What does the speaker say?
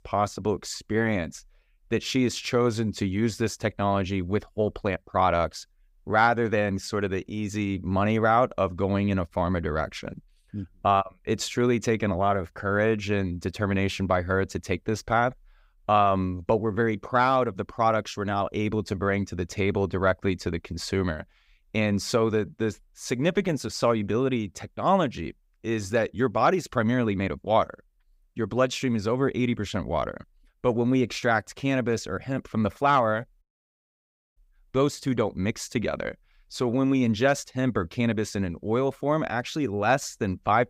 possible experience, that she has chosen to use this technology with whole plant products rather than sort of the easy money route of going in a pharma direction. Mm-hmm. Uh, it's truly taken a lot of courage and determination by her to take this path. Um, but we're very proud of the products we're now able to bring to the table directly to the consumer. And so the, the significance of solubility technology. Is that your body's primarily made of water? Your bloodstream is over eighty percent water. But when we extract cannabis or hemp from the flower, Those two don't mix together. So when we ingest hemp or cannabis in an oil form, actually less than